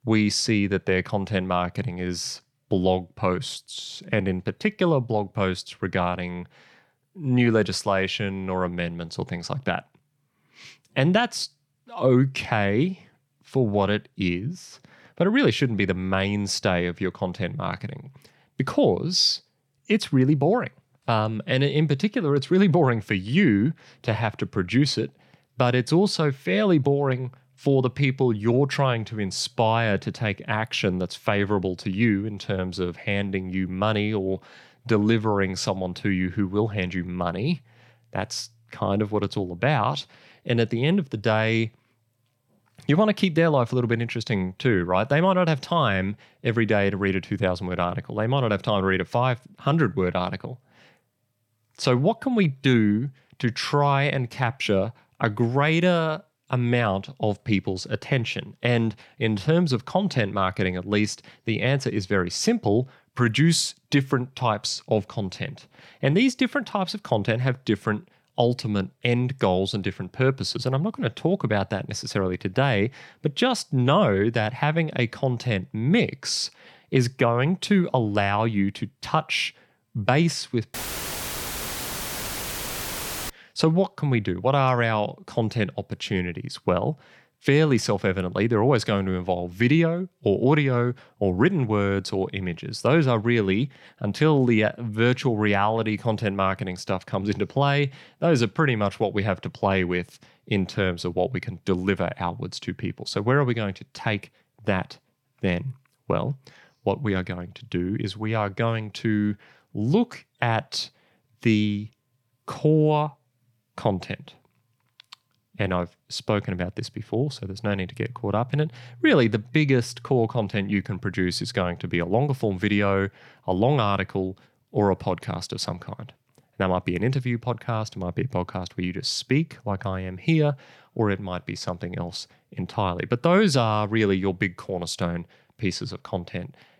we see that their content marketing is blog posts, and in particular, blog posts regarding new legislation or amendments or things like that. And that's okay for what it is, but it really shouldn't be the mainstay of your content marketing because. It's really boring. Um, and in particular, it's really boring for you to have to produce it, but it's also fairly boring for the people you're trying to inspire to take action that's favorable to you in terms of handing you money or delivering someone to you who will hand you money. That's kind of what it's all about. And at the end of the day, you want to keep their life a little bit interesting too, right? They might not have time every day to read a 2000 word article. They might not have time to read a 500 word article. So, what can we do to try and capture a greater amount of people's attention? And in terms of content marketing, at least, the answer is very simple produce different types of content. And these different types of content have different Ultimate end goals and different purposes. And I'm not going to talk about that necessarily today, but just know that having a content mix is going to allow you to touch base with So, what can we do? What are our content opportunities? Well, Fairly self evidently, they're always going to involve video or audio or written words or images. Those are really, until the virtual reality content marketing stuff comes into play, those are pretty much what we have to play with in terms of what we can deliver outwards to people. So, where are we going to take that then? Well, what we are going to do is we are going to look at the core content and i've spoken about this before so there's no need to get caught up in it really the biggest core content you can produce is going to be a longer form video a long article or a podcast of some kind and that might be an interview podcast it might be a podcast where you just speak like i am here or it might be something else entirely but those are really your big cornerstone pieces of content